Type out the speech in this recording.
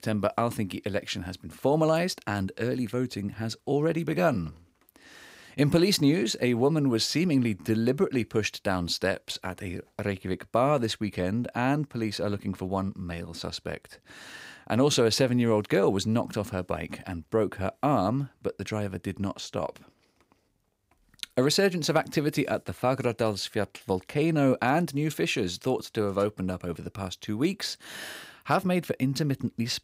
Althingi election has been formalised and early voting has already begun. In police news, a woman was seemingly deliberately pushed down steps at a Reykjavik bar this weekend and police are looking for one male suspect. And also a 7-year-old girl was knocked off her bike and broke her arm, but the driver did not stop. A resurgence of activity at the Fagradalsfjall volcano and new fissures thought to have opened up over the past 2 weeks. Have made for intermittently